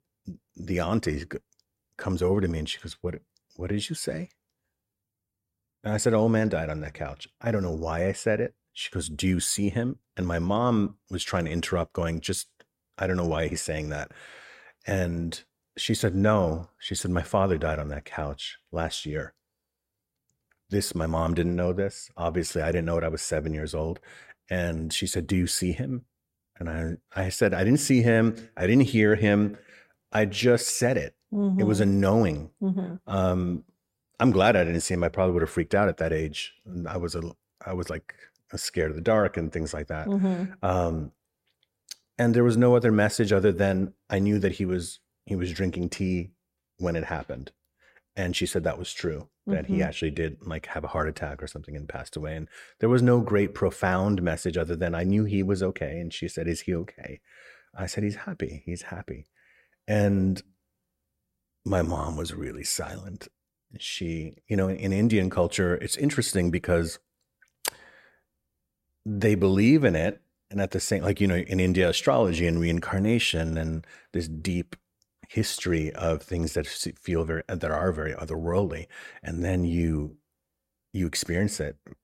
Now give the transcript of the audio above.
the auntie comes over to me and she goes, What what did you say? And I said, an old man died on that couch. I don't know why I said it. She goes, Do you see him? And my mom was trying to interrupt, going, Just I don't know why he's saying that. And she said, "No." She said, "My father died on that couch last year." This, my mom didn't know. This, obviously, I didn't know it. I was seven years old, and she said, "Do you see him?" And I, I said, "I didn't see him. I didn't hear him. I just said it. Mm-hmm. It was a knowing." Mm-hmm. Um, I'm glad I didn't see him. I probably would have freaked out at that age. I was a, I was like scared of the dark and things like that. Mm-hmm. Um, and there was no other message other than I knew that he was he was drinking tea when it happened and she said that was true mm-hmm. that he actually did like have a heart attack or something and passed away and there was no great profound message other than i knew he was okay and she said is he okay i said he's happy he's happy and my mom was really silent she you know in indian culture it's interesting because they believe in it and at the same like you know in india astrology and reincarnation and this deep History of things that feel very, that are very otherworldly, and then you, you experience it,